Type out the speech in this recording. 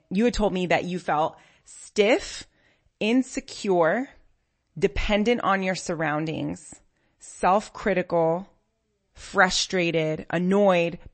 you had told me that you felt stiff, insecure. Dependent on your surroundings, self critical, frustrated, annoyed,